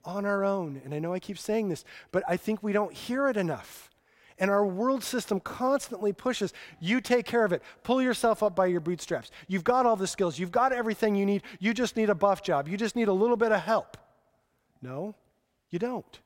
on our own. And I know I keep saying this, but I think we don't hear it enough. And our world system constantly pushes you take care of it. Pull yourself up by your bootstraps. You've got all the skills. You've got everything you need. You just need a buff job. You just need a little bit of help. No, you don't.